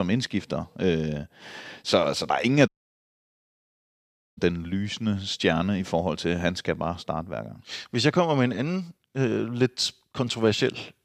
indskifter. Øh, så, så der er ingen af den lysende stjerne i forhold til, at han skal bare starte hver gang. Hvis jeg kommer med en anden øh, lidt kontroversiel